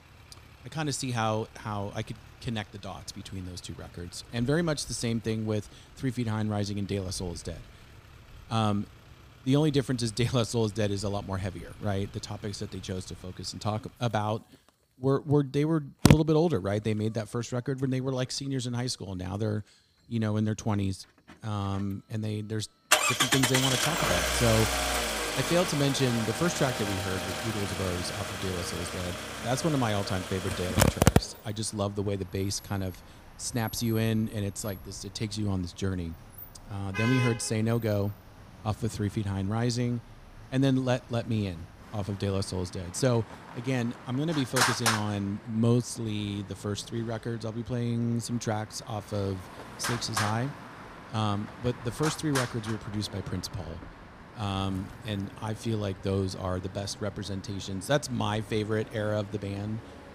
I kind of see how how I could connect the dots between those two records." And very much the same thing with Three Feet High and Rising and De La Soul is Dead. Um, the only difference is De La Soul is Dead is a lot more heavier, right? The topics that they chose to focus and talk about. Were, were They were a little bit older, right? They made that first record when they were like seniors in high school. Now they're, you know, in their 20s um, and they there's different things they want to talk about. So I failed to mention the first track that we heard was Oodles of O's off of De La Soul is Dead. That's one of my all-time favorite De La tracks. I just love the way the bass kind of snaps you in and it's like this, it takes you on this journey. Uh, then we heard Say No Go off of Three Feet High and Rising and then Let, Let Me In. Off of De La Soul is Dead. So, again, I'm going to be focusing on mostly the first three records. I'll be playing some tracks off of Stakes is High. Um, but the first three records were produced by Prince Paul. Um, and I feel like those are the best representations. That's my favorite era of the band,